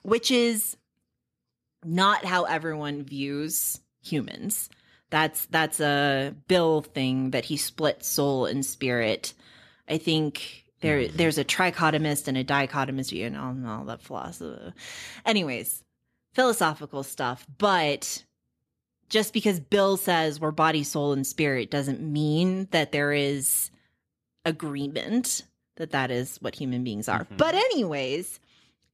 which is not how everyone views humans. That's that's a bill thing that he split soul and spirit. I think there mm-hmm. there's a trichotomist and a dichotomist you know, and all that philosophy. Anyways. Philosophical stuff, but just because Bill says we're body, soul, and spirit doesn't mean that there is agreement that that is what human beings are. Mm-hmm. But, anyways,